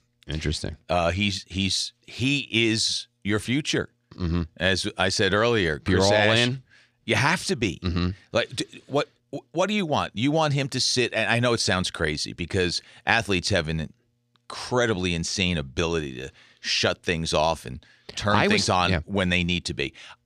Interesting. Uh, he's, he's, he is your future, mm-hmm. as I said earlier. you You have to be. Mm-hmm. Like, what, what do you want? You want him to sit? and I know it sounds crazy because athletes have an incredibly insane ability to shut things off and. Turn I things was, on yeah. when they need to be.